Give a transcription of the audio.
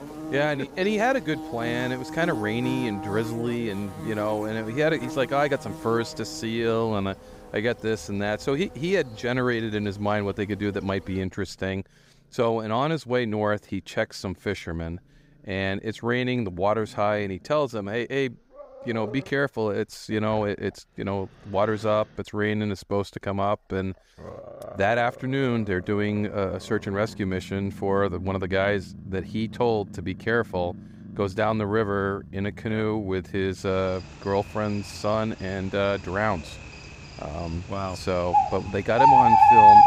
yeah. And he, and he had a good plan. It was kind of rainy and drizzly, and you know, and it, he had. A, he's like, oh, I got some furs to seal, and uh, I got this and that. So he he had generated in his mind what they could do that might be interesting. So, and on his way north, he checks some fishermen, and it's raining, the water's high, and he tells them, Hey, hey you know, be careful. It's you know, it, it's you know, water's up. It's raining. And it's supposed to come up, and. That afternoon, they're doing a search and rescue mission for the one of the guys that he told to be careful goes down the river in a canoe with his uh, girlfriend's son and uh, drowns. Um, wow! So, but they got him on film